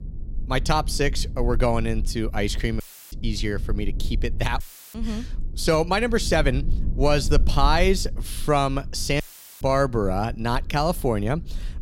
my top six. We're going into ice cream. It just easier for me to keep it that Mm-hmm. So my number 7 was the pies from Santa Barbara not California